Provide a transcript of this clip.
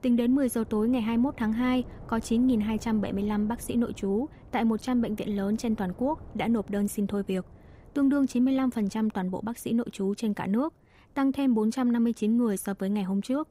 tính đến 10 giờ tối ngày 21 tháng 2, có 9.275 bác sĩ nội trú tại 100 bệnh viện lớn trên toàn quốc đã nộp đơn xin thôi việc, tương đương 95% toàn bộ bác sĩ nội trú trên cả nước, tăng thêm 459 người so với ngày hôm trước.